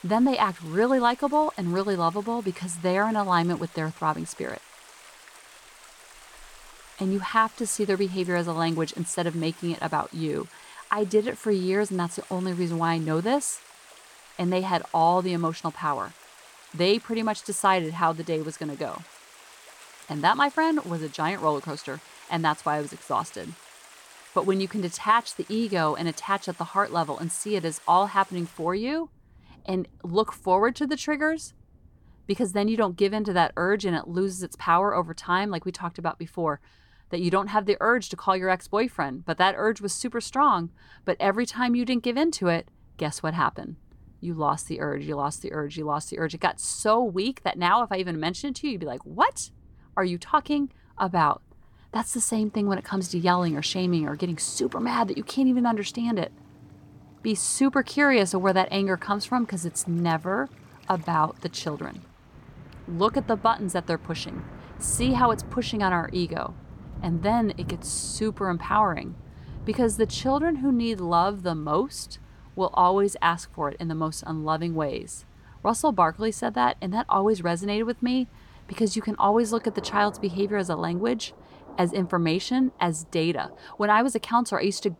then they act really likable and really lovable because they're in alignment with their throbbing spirit. And you have to see their behavior as a language instead of making it about you. I did it for years, and that's the only reason why I know this. And they had all the emotional power. They pretty much decided how the day was going to go. And that, my friend, was a giant roller coaster. And that's why I was exhausted. But when you can detach the ego and attach at the heart level and see it as all happening for you. And look forward to the triggers because then you don't give in to that urge and it loses its power over time. Like we talked about before, that you don't have the urge to call your ex boyfriend, but that urge was super strong. But every time you didn't give in to it, guess what happened? You lost the urge. You lost the urge. You lost the urge. It got so weak that now, if I even mention it to you, you'd be like, what are you talking about? That's the same thing when it comes to yelling or shaming or getting super mad that you can't even understand it. Be super curious of where that anger comes from because it's never about the children. Look at the buttons that they're pushing, see how it's pushing on our ego, and then it gets super empowering because the children who need love the most will always ask for it in the most unloving ways. Russell Barkley said that, and that always resonated with me because you can always look at the child's behavior as a language. As information, as data. When I was a counselor, I used to